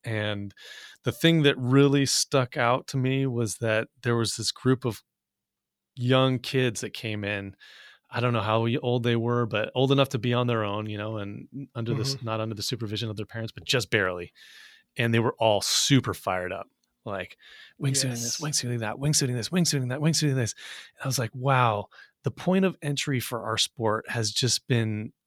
and the thing that really stuck out to me was that there was this group of young kids that came in I don't know how old they were but old enough to be on their own you know and under mm-hmm. this not under the supervision of their parents but just barely and they were all super fired up like wing yes. this, wing that, wing this, wing that, wing this. And I was like, wow, the point of entry for our sport has just been